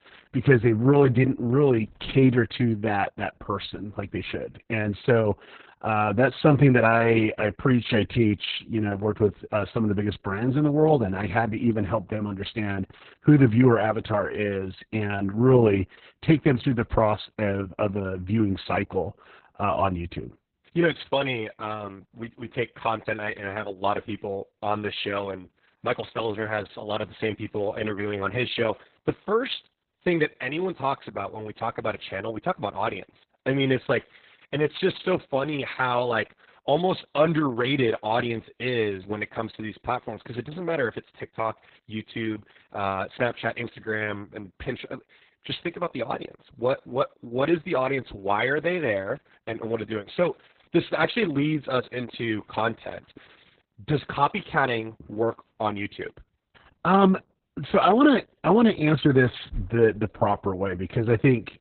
because they really didn't really cater to that that person like they should. And so uh, that's something that I I preach, I teach. You know, I've worked with uh, some of the biggest brands in the world, and I had to even help them understand who the viewer avatar is and really take them through the process of, of a viewing cycle uh, on YouTube. You know it's funny. Um, we, we take content, I, and I have a lot of people on this show, and Michael Stelzner has a lot of the same people interviewing on his show. The first thing that anyone talks about when we talk about a channel, we talk about audience. I mean, it's like, and it's just so funny how like almost underrated audience is when it comes to these platforms because it doesn't matter if it's TikTok, YouTube, uh, Snapchat, Instagram, and Pinterest. Just think about the audience. What what what is the audience? Why are they there? And, and what are they doing? So. This actually leads us into content. Does copycatting work on YouTube? Um, so I want to I want to answer this the the proper way because I think uh,